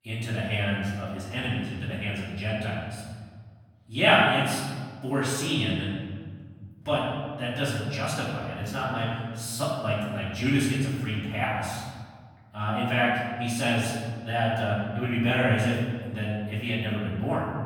into the hands of his enemies, into the hands of the Gentiles. Yeah, it's foreseen, but that doesn't justify it. It's not like so, like like Judas gets a free pass. Uh, in fact, he says that uh, it would be better as if than if he had never been born.